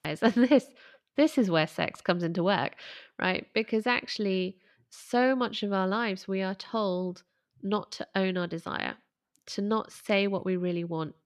and so this this is where sex comes into work right because actually. So much of our lives, we are told not to own our desire, to not say what we really want,